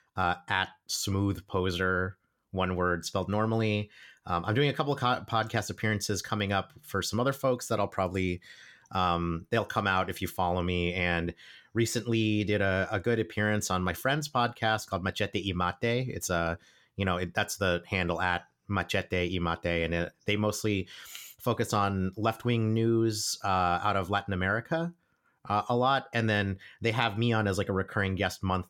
at uh, smooth poser one word spelled normally um, i'm doing a couple of co- podcast appearances coming up for some other folks that i'll probably um, they'll come out if you follow me and recently did a, a good appearance on my friend's podcast called machete y mate it's a you know it, that's the handle at machete imate and it, they mostly focus on left-wing news uh out of latin america uh, a lot and then they have me on as like a recurring guest